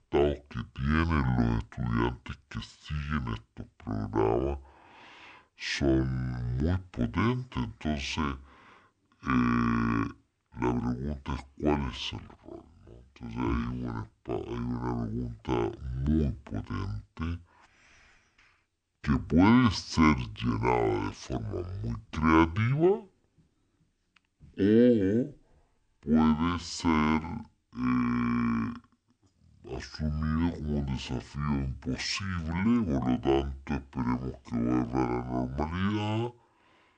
que tienen los estudiantes que siguen estos programas son muy potentes. Entonces, eh, la pregunta es, ¿cuál es el rol? ¿no? Entonces, hay, un, hay una pregunta muy potente que puede ser llenada de forma muy creativa o puede ser eh, asumido como un desafío imposible, por lo tanto esperemos que vuelva a la normalidad